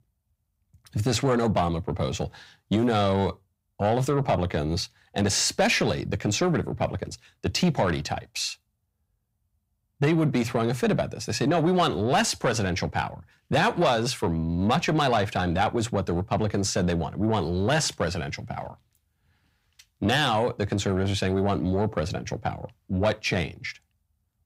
if this were an Obama proposal, you know all of the Republicans, and especially the conservative Republicans, the Tea Party types they would be throwing a fit about this. They say no, we want less presidential power. That was for much of my lifetime, that was what the Republicans said they wanted. We want less presidential power. Now, the conservatives are saying we want more presidential power. What changed?